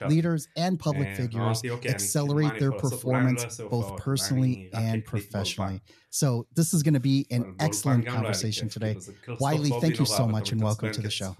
leaders and public figures accelerate their performance both personally and professionally so this is going to be an excellent conversation today wiley thank you so much and welcome to the show